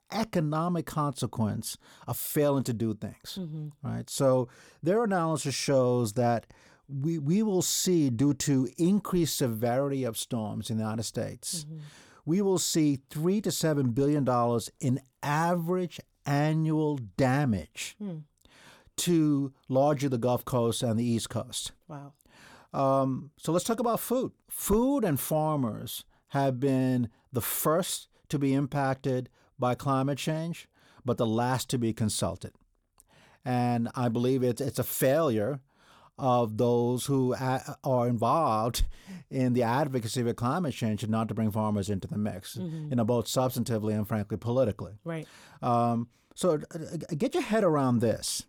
economic consequence of failing to do things? Mm-hmm. Right. So their analysis shows that we, we will see due to increased severity of storms in the United States, mm-hmm. we will see three to seven billion dollars in average annual damage mm. to largely the Gulf Coast and the East Coast. Wow. Um, so let's talk about food, food and farmers. Have been the first to be impacted by climate change, but the last to be consulted. And I believe it's, it's a failure of those who are involved in the advocacy of climate change and not to bring farmers into the mix, mm-hmm. you know, both substantively and frankly politically. Right. Um, so get your head around this.